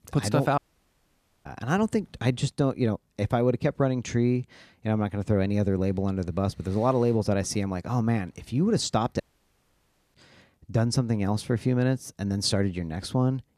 put I stuff out and I don't think I just don't you know if I would have kept running tree, you know I'm not going to throw any other label under the bus, but there's a lot of labels that I see. I'm like, oh man, if you would have stopped done something else for a few minutes, and then started your next one.